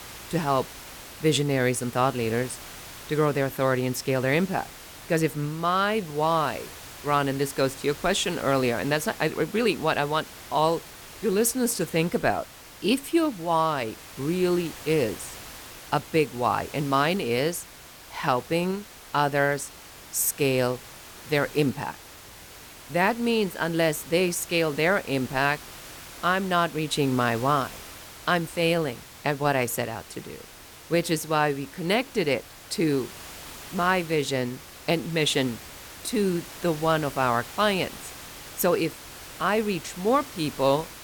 to help visionaries and thought leaders to grow their authority and scale their impact?" Because if my why, Ron, and this goes to your question earlier, and that's not, I, really what I want all your listeners to think about. If your why really is a big why, and mine is helping others scale their impact, that means unless they scale their impact, I'm not reaching my why. I'm failing at what I set out to do, which is why we connected it to my vision. And mission to the one of our clients. So if I reach more people